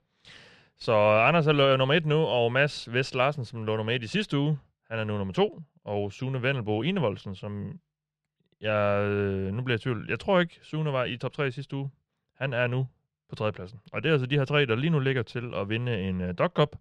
Så Anders er nummer et nu, og Mads Vest Larsen, som lå nummer et i sidste uge, han er nu nummer to. Og Sune Vendelbo Enevoldsen, som jeg... Nu bliver i tvivl. Jeg tror ikke, Sune var i top tre i sidste uge. Han er nu på tredjepladsen. Og det er altså de her tre, der lige nu ligger til at vinde en uh,